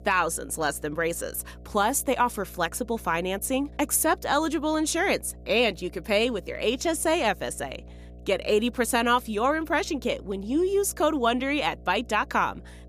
thousands less than braces, plus they offer flexible financing, accept eligible insurance, and you can pay with your HSA/FSA. Get 80% off your impression kit when you use code WONDERY at bite.com.